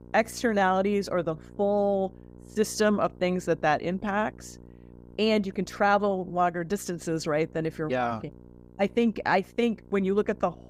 externalities are the full system of things that that impacts and you can travel longer distances, right? Than if you're, yeah. I think, I think when you look at the